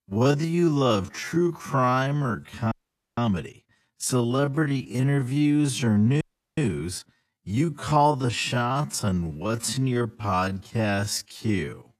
Whether you love true crime or comedy, celebrity interviews or news, you call the shots on what's in your podcast queue.